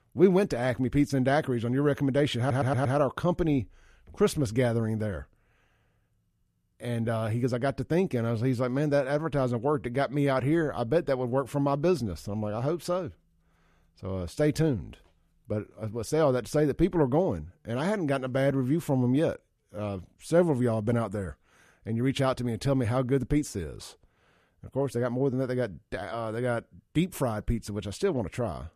we went to Acme Pizza and Dacrys on your recommendation, had our company Christmas gathering there. And uh, he goes, I got to thinking. He's like, Man, that advertising worked. It got me out here. I bet that would work for my business. I'm like, I hope so. So uh, stay tuned. But I would say all that to say that people are going, and I hadn't gotten a bad review from them yet. Uh, several of y'all have been out there, and you reach out to me and tell me how good the pizza is. Of course, they got more than that. They got uh, they got deep fried pizza, which I still want to try.